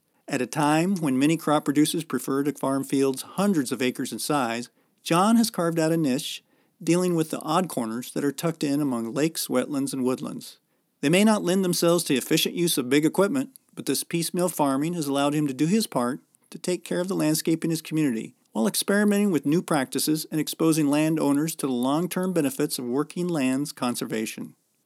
At a time when many crop producers prefer to farm fields hundreds of acres in size, John has carved out a niche dealing with the odd corners that are tucked in among lakes, wetlands, and woodlands. They may not lend themselves to the efficient use of big equipment, but this piecemeal farming has allowed him to do his part to take care of the landscape in his community. While experimenting with new practices and exposing landowners to the long term benefits of working lands conservation,